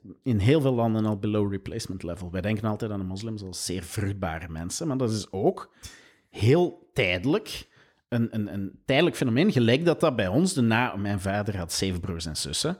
in heel veel landen al below replacement level. Wij denken altijd aan de moslims als zeer vruchtbare mensen, maar dat is ook. Heel tijdelijk. Een, een, een tijdelijk fenomeen, gelijk dat dat bij ons de na... Mijn vader had zeven broers en zussen.